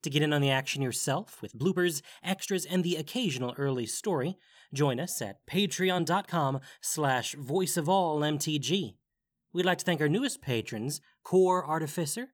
To get in on the action yourself with bloopers, extras, and the occasional early story, join us at patreon.com slash voiceofallmtg. We'd like to thank our newest patrons, Core Artificer,